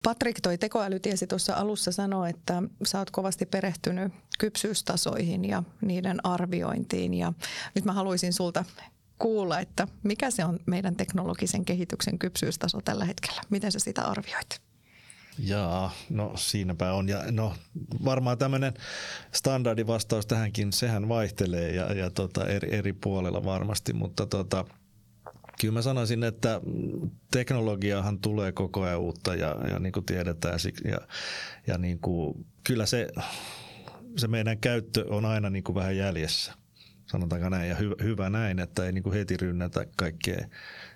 Patrik toi tekoälytiesi tuossa alussa sanoi, että sä oot kovasti perehtynyt kypsyystasoihin ja niiden arviointiin. Ja nyt mä haluaisin sulta kuulla, että mikä se on meidän teknologisen kehityksen kypsyystaso tällä hetkellä? Miten sä sitä arvioit? Jaa, no siinäpä on. Ja no, varmaan tämmöinen standardivastaus tähänkin, sehän vaihtelee ja, ja tota eri, eri, puolella varmasti, mutta tota, kyllä mä sanoisin, että teknologiahan tulee koko ajan uutta ja, ja niin kuin tiedetään. Ja, ja niin kuin, kyllä se, se, meidän käyttö on aina niin kuin vähän jäljessä. Sanotaanko näin ja hy, hyvä, näin, että ei niin kuin heti rynnätä kaikkea